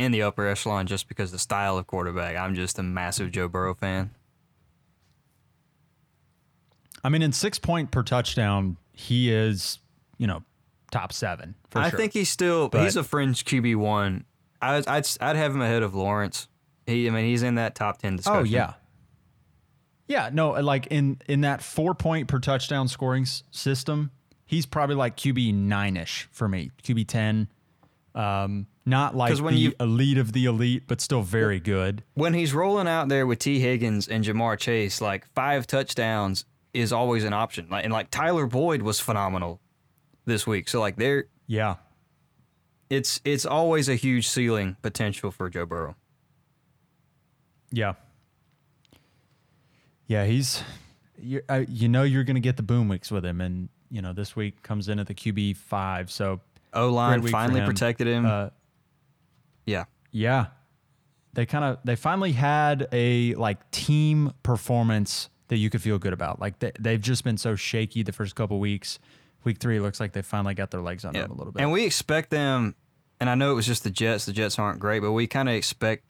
in the upper echelon just because of the style of quarterback. I'm just a massive Joe Burrow fan. I mean, in six point per touchdown, he is, you know, top seven. For I sure. think he's still, but he's a fringe QB one. I was, I'd, I'd have him ahead of Lawrence. He, I mean, he's in that top ten discussion. Oh, yeah. Yeah, no, like in in that four point per touchdown scoring system, he's probably like QB nine-ish for me. QB ten. Um, Not like when the you, elite of the elite, but still very well, good. When he's rolling out there with T. Higgins and Jamar Chase, like five touchdowns. Is always an option, like, and like Tyler Boyd was phenomenal this week. So like there, yeah. It's it's always a huge ceiling potential for Joe Burrow. Yeah. Yeah, he's you uh, you know you're gonna get the boom weeks with him, and you know this week comes in at the QB five. So O line finally him. protected him. Uh, yeah. Yeah. They kind of they finally had a like team performance. That you could feel good about. Like they, they've just been so shaky the first couple weeks. Week three it looks like they finally got their legs on yeah. them a little bit. And we expect them, and I know it was just the Jets, the Jets aren't great, but we kind of